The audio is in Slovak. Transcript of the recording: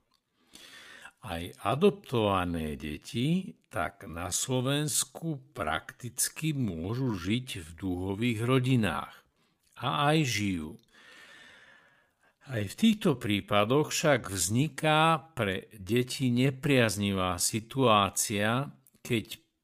Aj adoptované deti tak na Slovensku prakticky môžu žiť v dúhových rodinách. A aj žijú. Aj v týchto prípadoch však vzniká pre deti nepriaznivá situácia, keď